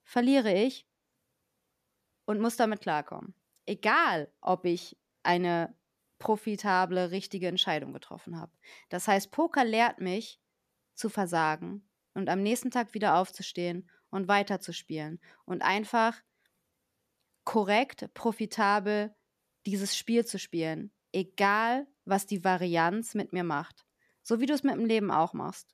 verliere ich und muss damit klarkommen. Egal, ob ich eine profitable, richtige Entscheidung getroffen habe. Das heißt, Poker lehrt mich zu versagen und am nächsten Tag wieder aufzustehen und weiterzuspielen und einfach korrekt, profitabel dieses Spiel zu spielen, egal was die Varianz mit mir macht. So wie du es mit dem Leben auch machst.